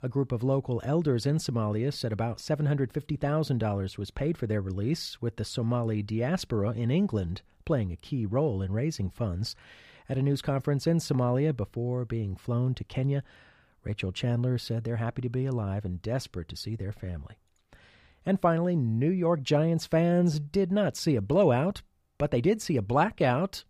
A group of local elders in Somalia said about $750,000 was paid for their release, with the Somali diaspora in England playing a key role in raising funds. At a news conference in Somalia before being flown to Kenya, Rachel Chandler said they're happy to be alive and desperate to see their family. And finally, New York Giants fans did not see a blowout but they did see a blackout